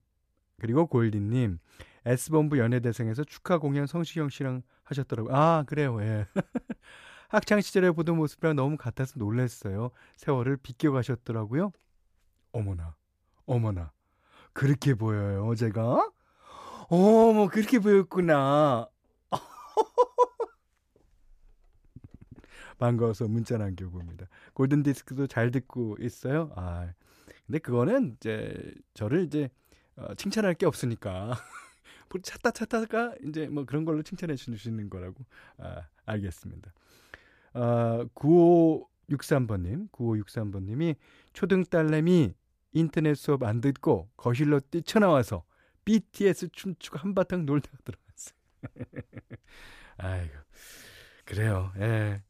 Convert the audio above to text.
그리고 골디님, S본부 연예대상에서 축하 공연 성식형 씨랑 하셨더라고요. 아, 그래요, 예. 네. 학창시절에 보던 모습이랑 너무 같아서 놀랬어요 세월을 비껴가셨더라고요. 어머나, 어머나, 그렇게 보여요, 제가? 어머, 뭐 그렇게 보였구나. 반가워서 문자 남겨봅니다. 골든 디스크도 잘 듣고 있어요. 아. 근데 그거는, 이제 저를 이제, 칭찬할 게 없으니까. 뭘 찾다 찾다가, 이제 뭐 그런 걸로 칭찬해 주시는 거라고. 아, 알겠습니다. 아, 9563번님, 9563번님이, 초등딸내미 인터넷 수업 안 듣고, 거실로 뛰쳐나와서, BTS 춤추고 한바탕 놀다가 들어왔어요 아이고. 그래요. 예.